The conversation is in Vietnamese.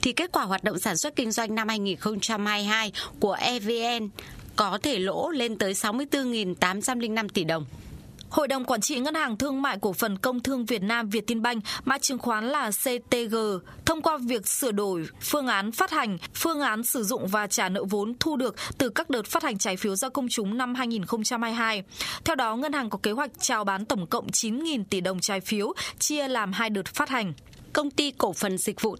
thì kết quả hoạt động sản xuất kinh doanh năm 2022 của EVN có thể lỗ lên tới 64.805 tỷ đồng. Hội đồng Quản trị Ngân hàng Thương mại của phần công thương Việt Nam Việt Tiên Banh, mã chứng khoán là CTG, Thông qua việc sửa đổi phương án phát hành, phương án sử dụng và trả nợ vốn thu được từ các đợt phát hành trái phiếu ra công chúng năm 2022, theo đó ngân hàng có kế hoạch chào bán tổng cộng 9.000 tỷ đồng trái phiếu chia làm hai đợt phát hành. Công ty cổ phần dịch vụ